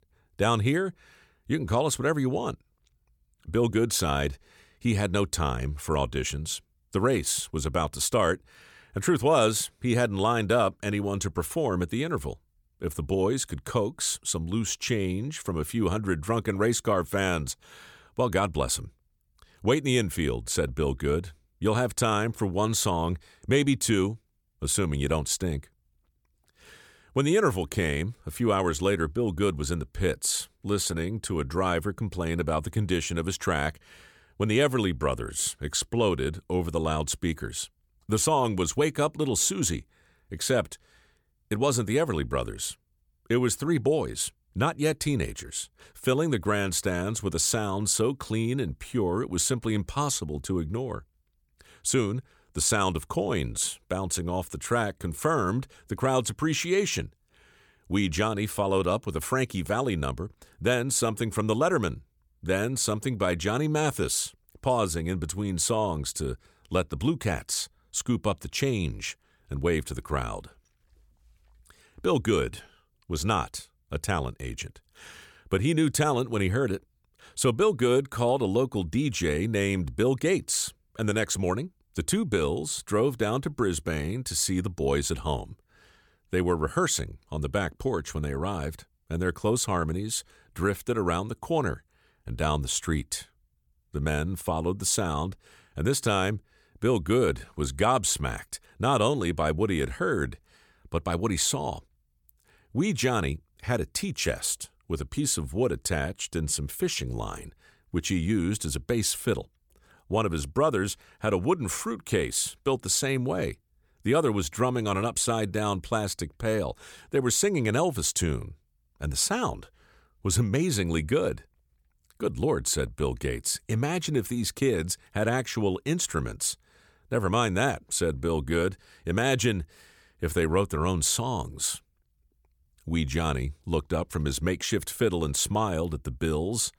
Down here, you can call us whatever you want. Bill Good sighed. He had no time for auditions. The race was about to start, and truth was, he hadn't lined up anyone to perform at the interval. If the boys could coax some loose change from a few hundred drunken race car fans, well, God bless em Wait in the infield, said Bill Good. You'll have time for one song, maybe two, assuming you don't stink. When the interval came, a few hours later, Bill Good was in the pits, listening to a driver complain about the condition of his track, when the Everly brothers exploded over the loudspeakers. The song was Wake Up Little Susie, except. It wasn't the Everly brothers. It was three boys, not yet teenagers, filling the grandstands with a sound so clean and pure it was simply impossible to ignore. Soon, the sound of coins bouncing off the track confirmed the crowd's appreciation. Wee Johnny followed up with a Frankie Valley number, then something from the Letterman, then something by Johnny Mathis, pausing in between songs to let the Blue Cats scoop up the change and wave to the crowd. Bill Good was not a talent agent, but he knew talent when he heard it. So Bill Good called a local DJ named Bill Gates, and the next morning, the two Bills drove down to Brisbane to see the boys at home. They were rehearsing on the back porch when they arrived, and their close harmonies drifted around the corner and down the street. The men followed the sound, and this time, Bill Good was gobsmacked not only by what he had heard, but by what he saw. Wee Johnny had a tea chest with a piece of wood attached and some fishing line, which he used as a bass fiddle. One of his brothers had a wooden fruit case built the same way. The other was drumming on an upside down plastic pail. They were singing an Elvis tune, and the sound was amazingly good. Good Lord, said Bill Gates. Imagine if these kids had actual instruments. Never mind that, said Bill Good. Imagine if they wrote their own songs. Wee Johnny looked up from his makeshift fiddle and smiled at the Bills.